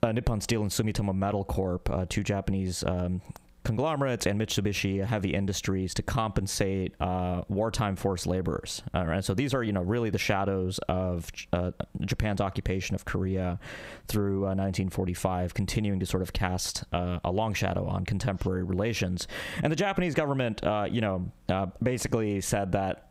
uh, Nippon Steel and Sumitomo Metal Corp., uh, two Japanese um, conglomerates, and Mitsubishi Heavy Industries to compensate uh, wartime forced laborers. All right. So these are, you know, really the shadows of uh, Japan's occupation of Korea through uh, 1945, continuing to sort of cast uh, a long shadow on contemporary relations. And the Japanese government, uh, you know, uh, basically said that